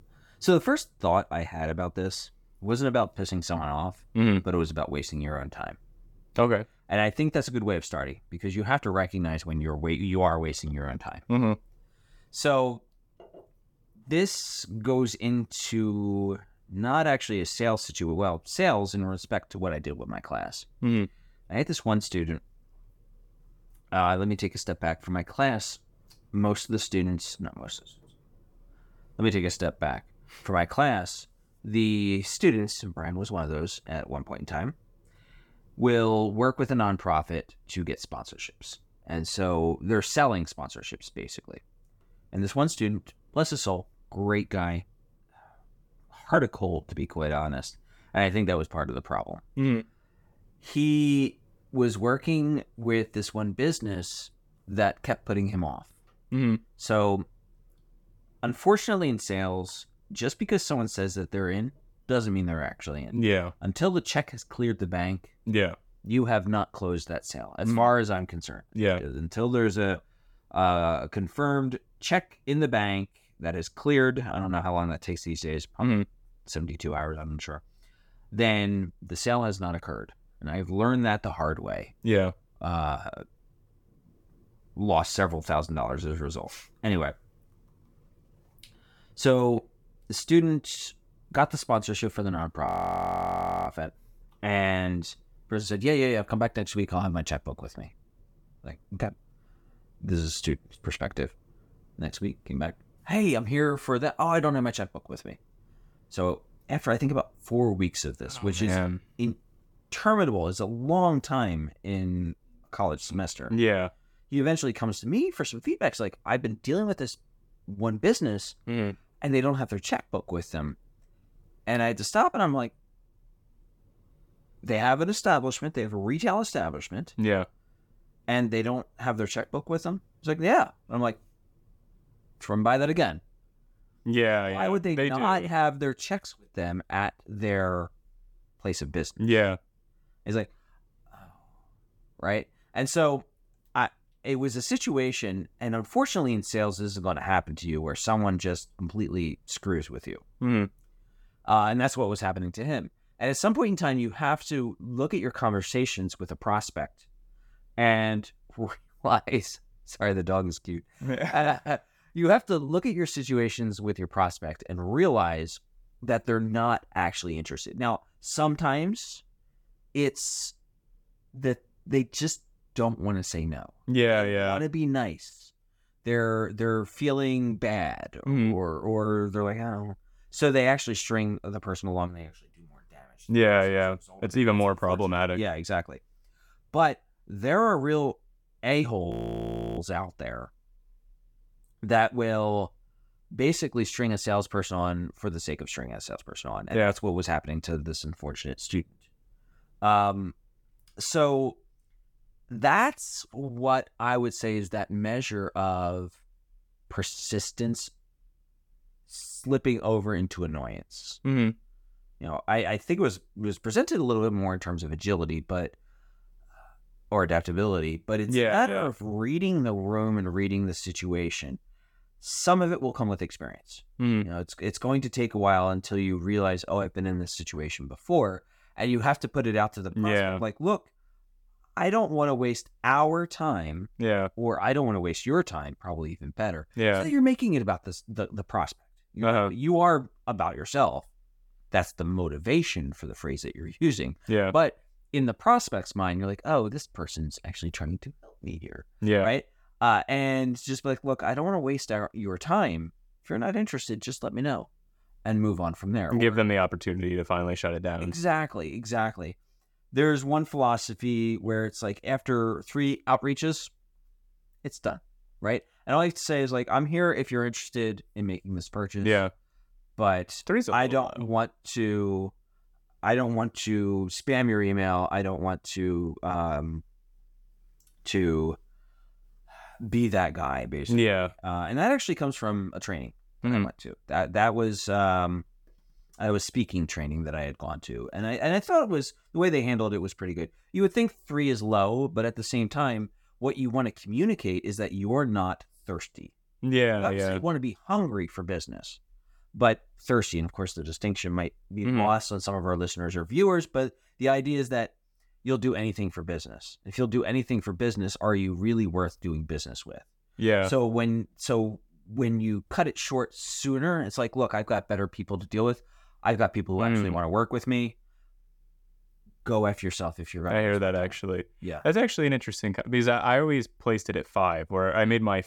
So the first thought I had about this wasn't about pissing someone off, mm-hmm. but it was about wasting your own time. Okay, and I think that's a good way of starting because you have to recognize when you're wa- you are wasting your own time. Mm-hmm. So this goes into not actually a sales situation. Well, sales in respect to what I did with my class. Mm-hmm. I had this one student. Uh, let me take a step back. For my class, most of the students, not most. of the students. Let me take a step back for my class, the students, and Brian was one of those at one point in time, will work with a nonprofit to get sponsorships. And so they're selling sponsorships basically. And this one student, bless his soul, great guy, hard of cold to be quite honest. And I think that was part of the problem. Mm-hmm. He was working with this one business that kept putting him off. Mm-hmm. So unfortunately in sales just because someone says that they're in doesn't mean they're actually in. Yeah. Until the check has cleared the bank. Yeah. You have not closed that sale, as far as I'm concerned. Yeah. Until there's a uh, confirmed check in the bank that is cleared. I don't know how long that takes these days. Mm-hmm. 72 hours. I'm not sure. Then the sale has not occurred, and I've learned that the hard way. Yeah. Uh, lost several thousand dollars as a result. Anyway. So. The student got the sponsorship for the nonprofit, and person said, "Yeah, yeah, yeah. Come back next week. I'll have my checkbook with me." Like, okay. This is a student's perspective. Next week came back. Hey, I'm here for that. Oh, I don't have my checkbook with me. So after I think about four weeks of this, which oh, is interminable, is a long time in a college semester. Yeah. He eventually comes to me for some feedbacks. Like I've been dealing with this one business, mm-hmm. and they don't have their checkbook with them and i had to stop and i'm like they have an establishment they have a retail establishment yeah and they don't have their checkbook with them it's like yeah i'm like try and buy that again yeah why yeah. would they, they not do. have their checks with them at their place of business yeah it's like oh. right and so i it was a situation and unfortunately in sales this is going to happen to you where someone just completely screws with you Mm-hmm. Uh, and that's what was happening to him. And at some point in time, you have to look at your conversations with a prospect and realize. Sorry, the dog is cute. Yeah. Uh, uh, you have to look at your situations with your prospect and realize that they're not actually interested. Now, sometimes it's that they just don't want to say no. Yeah, They've yeah. They want to be nice. They're they're feeling bad or mm. or, or they're like, I don't know. So they actually string the person along. And they actually do more damage. Yeah, yeah. It's even more problematic. Yeah, exactly. But there are real a holes out there that will basically string a salesperson on for the sake of stringing a salesperson on. And yeah, that's what was happening to this unfortunate student. Um, so that's what I would say is that measure of persistence. Slipping over into annoyance, mm-hmm. you know. I, I think it was was presented a little bit more in terms of agility, but or adaptability. But it's matter yeah, of yeah. reading the room and reading the situation. Some of it will come with experience. Mm-hmm. You know, it's it's going to take a while until you realize, oh, I've been in this situation before, and you have to put it out to the prospect. Yeah. Like, look, I don't want to waste our time. Yeah, or I don't want to waste your time. Probably even better. Yeah, so you're making it about this the, the prospect. You, uh-huh. you are about yourself. That's the motivation for the phrase that you're using. Yeah. But in the prospect's mind, you're like, "Oh, this person's actually trying to help me here." Yeah. Right. uh and just be like, look, I don't want to waste our, your time. If you're not interested, just let me know, and move on from there. And give them the opportunity to finally shut it down. Exactly. Exactly. There's one philosophy where it's like after three outreaches, it's done. Right. And all I have to say is like I'm here if you're interested in making this purchase. Yeah. But There's I don't while. want to I don't want to spam your email. I don't want to um to be that guy basically. Yeah. Uh, and that actually comes from a training. Mm-hmm. I went to. That that was um I was speaking training that I had gone to. And I and I thought it was the way they handled it was pretty good. You would think 3 is low, but at the same time what you want to communicate is that you're not thirsty yeah you yeah. want to be hungry for business but thirsty and of course the distinction might be mm-hmm. lost on some of our listeners or viewers but the idea is that you'll do anything for business if you'll do anything for business are you really worth doing business with yeah so when so when you cut it short sooner it's like look I've got better people to deal with I've got people who mm. actually want to work with me. Go after yourself if you're right. I hear that actually. Yeah, that's actually an interesting co- because I, I always placed it at five, where I made my